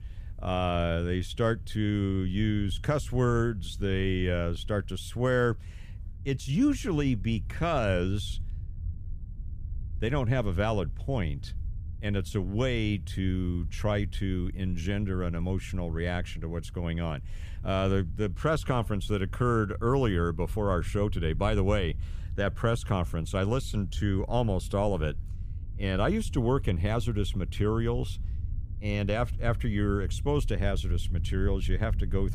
uh, they start to use cuss words, they uh, start to swear, it's usually because they don't have a valid point. And it's a way to try to engender an emotional reaction to what's going on. Uh, the, the press conference that occurred earlier before our show today, by the way, that press conference, I listened to almost all of it. And I used to work in hazardous materials. And af- after you're exposed to hazardous materials, you have to go